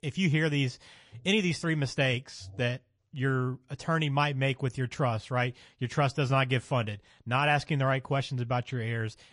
if you hear these, any of these three mistakes that your attorney might make with your trust, right? Your trust does not get funded, not asking the right questions about your heirs